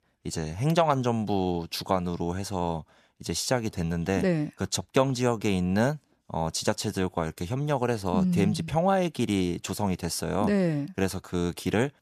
이제 행정안전부 주관으로 해서 이제 시작이 됐는데 네. 그 접경 지역에 있는 어 지자체들과 이렇게 협력을 해서 음. DMZ 평화의 길이 조성이 됐어요. 네. 그래서 그 길을